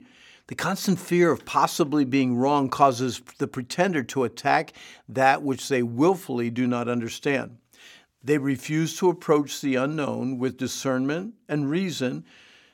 the constant fear of possibly being wrong causes the pretender to attack that which they willfully do not understand they refuse to approach the unknown with discernment and reason